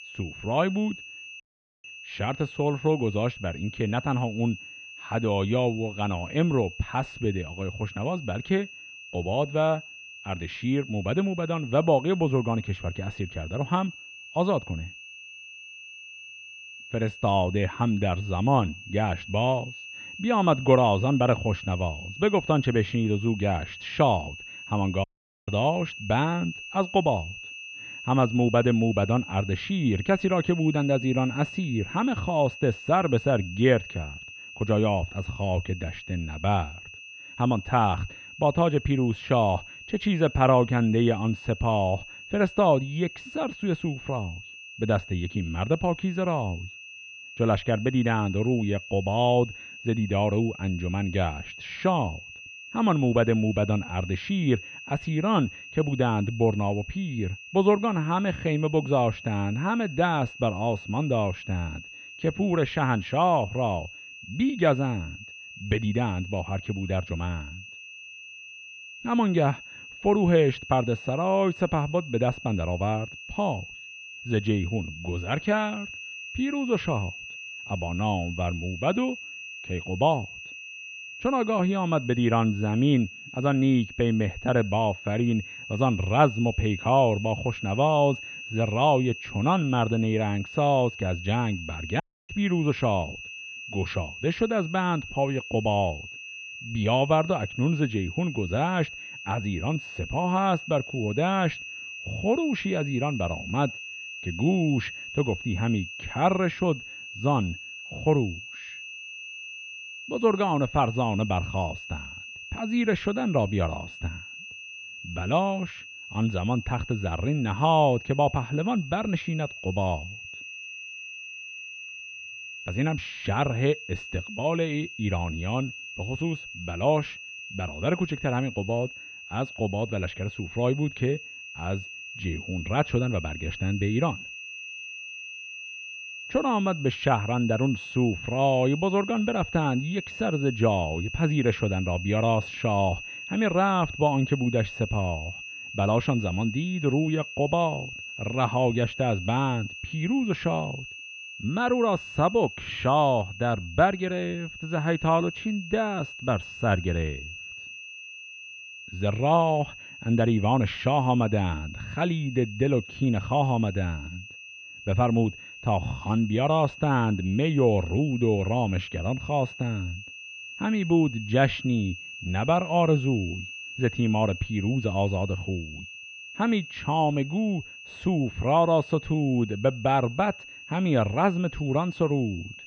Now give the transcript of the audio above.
سوفرای بود که شرط صلح رو گذاشت بر اینکه نه تنها اون هدایا و غنائم رو پس بده آقای خوشنواز بلکه قباد و اردشیر موبد موبدان و باقی بزرگان کشور که اسیر کرده رو هم آزاد کنه فرستاده هم در زمان گشت باز بیامد گرازان بر خوشنواز بگفتان چه بشنید و زو گشت شاد همانگاه برداشت بند از قبات هم از موبد موبدان اردشیر کسی را که بودند از ایران اسیر همه خواسته سر به سر گرد کرد کجا یافت از خاک دشت نبرد همان تخت با تاج پیروز شاه چه چیز پراکنده آن سپاه فرستاد یک سر سوی سوفراگ به دست یکی مرد پاکیز رای چو لشکر بدیدند روی قباد ز دیدار او انجمن گشت شاد همان موبد موبدان اردشیر از ایران که بودند برنا و پیر بزرگان همه خیمه بگذاشتند همه دست بر آسمان داشتند که پور شهنشاه را بیگزند بدیدند با هر که بود جمند همانگه فروهشت پرد سرای سپه بود به دست بندر آورد پای ز جیهون گذر کرد پیروز و شاد ابا نام ور موبد و قباد چون آگاهی آمد به دیران زمین از آن نیک پی مهتر بافرین و از آن رزم و پیکار با خوشنواز ز رای چنان مرد نیرنگ ساز که از جنگ برگشت پیروز و شاد گشاده شد از بند پای قباد بیاورد و اکنون ز جیهون گذشت از ایران سپاه است بر کوه و دشت خروشی از ایران برآمد که گوش تو گفتی همی کر شد زان خروش بزرگان فرزانه برخواستند پذیر شدن را بیاراستند بلاش آن زمان تخت زرین نهاد که با پهلوان برنشیند قباد پس اینم شرح استقبال ایرانیان به خصوص بلاش برادر کوچکتر همین قباد از قباد و لشکر سوفرای بود که از جیهون رد شدن و برگشتن به ایران چون آمد به شهران در اون سوفرای بزرگان برفتن یک سرز جای پذیر شدن را بیاراست شاه همین رفت با آنکه بودش سپاه بلاشان زمان دید روی قباد رها گشته از بند پیروز و شاد مرو را سبک شاه در برگرفت زهیتال و چین دست بر سر گرفت ز راه اندر ایوان شاه آمدند خلید دل و کین خواه آمدند بفرمود تا خان بیاراستند راستند می و رود و رامشگران خواستند همی بود جشنی نبر آرزوی ز تیمار پیروز آزاد خوی همی چامگو سوفرا را ستود به بربت همی رزم توران سرود